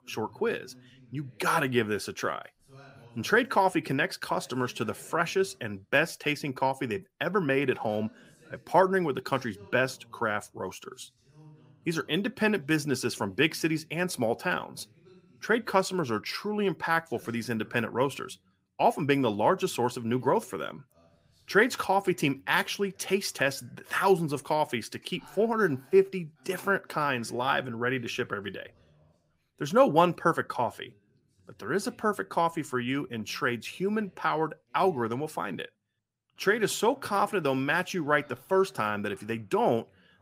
short quiz. You gotta give this a try. And trade coffee connects customers to the freshest and best tasting coffee they've ever made at home by partnering with the country's best craft roasters. These are independent businesses from big cities and small towns. Trade customers are truly impactful for these independent roasters, often being the largest source of new growth for them. Trade's coffee team actually taste tests thousands of coffees to keep 450 different kinds live and ready to ship every day. There's no one perfect coffee, but there is a perfect coffee for you, and Trade's human powered algorithm will find it. Trade is so confident they'll match you right the first time that if they don't,